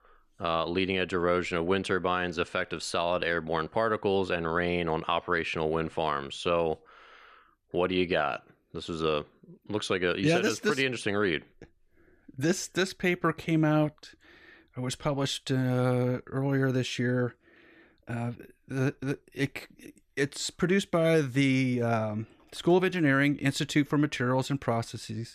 uh, Leading-Edge Erosion of Wind Turbines, Effect of Solid Airborne Particles, and Rain on Operational Wind Farms. So, what do you got? This is a... Looks like a... You yeah, said it's a pretty this, interesting read. This, this paper came out. It was published uh, earlier this year. Uh, the, the, it, it's produced by the... Um, school of engineering institute for materials and processes